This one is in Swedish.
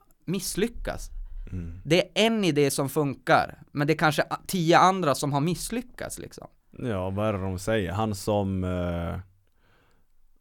misslyckas mm. Det är en idé som funkar, men det är kanske tio andra som har misslyckats liksom Ja vad är det de säger? Han som..